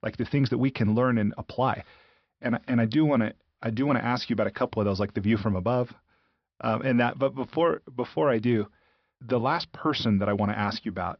like the things that we can learn and apply. And And I do want to, I do want to ask you about a couple of those, like the view from above um, and that. But before, before I do, the last person that I want to ask you about,